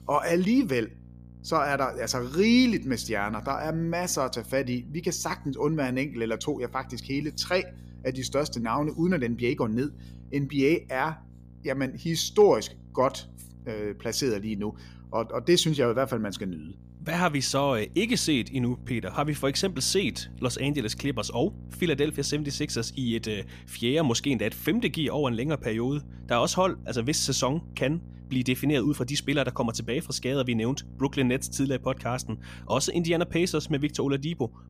og alligevel så er der altså rigeligt med stjerner. Der er masser at tage fat i. Vi kan sagtens undvære en enkelt eller to, ja faktisk hele tre af de største navne, uden at NBA går ned. NBA er jamen, historisk godt øh, placeret lige nu, og, og det synes jeg jo i hvert fald, man skal nyde. Hvad har vi så øh, ikke set endnu, Peter? Har vi for eksempel set Los Angeles Clippers og Philadelphia 76ers i et øh, fjerde, måske endda et femte gear over en længere periode? Der er også hold, altså hvis sæson kan, blive defineret ud fra de spillere, der kommer tilbage fra skader, vi nævnte Brooklyn Nets tidligere i podcasten. Også Indiana Pacers med Victor Oladipo.